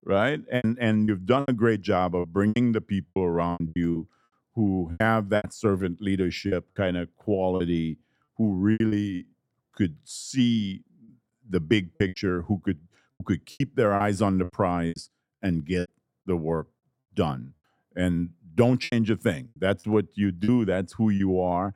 right and and you've done a great job of bringing the people around you who have that servant leadership kind of quality who really could see the big picture who could who could keep their eyes on the prize and get the work done? And don't change a thing. That's what you do, that's who you are,